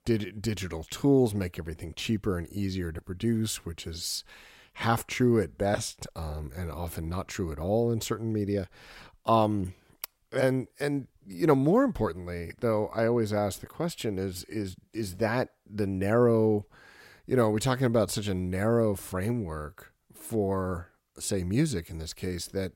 dig- digital tools make everything cheaper and easier to produce, which is. Half true at best, um, and often not true at all in certain media, um, and and you know more importantly though I always ask the question is is is that the narrow, you know we're talking about such a narrow framework for say music in this case that